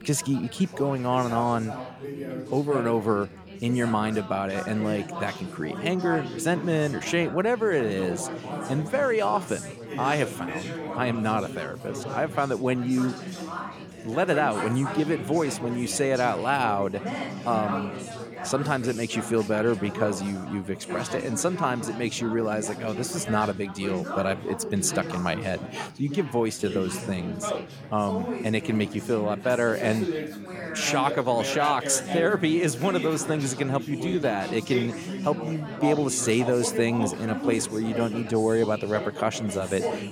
you keep going on and on over and over in your mind about it, and like that can create anger and resentment or shame, whatever it is. And very often I have found, I am not a therapist, I have found that when you let it out, when you give it voice, when you say it out loud, um Sometimes it makes you feel better because you've, you've expressed it. And sometimes it makes you realize, like, oh, this is not a big deal, but I've, it's been stuck in my head. So you give voice to those things um, and it can make you feel a lot better. And shock of all shocks, therapy is one of those things that can help you do that. It can help you be able to say those things in a place where you don't need to worry about the repercussions of it,